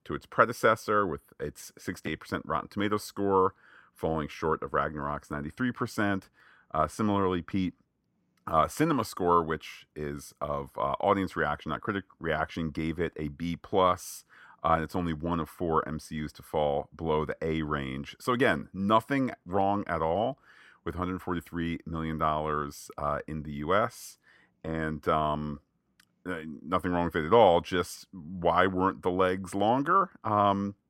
to its predecessor, with its 68% Rotten Tomato score falling short of Ragnarok's 93%. Uh, similarly, Pete uh, Cinema Score, which is of uh, audience reaction, not critic reaction, gave it a B plus." Uh, it's only one of four mcus to fall below the a range so again nothing wrong at all with 143 million dollars uh, in the us and um, nothing wrong with it at all just why weren't the legs longer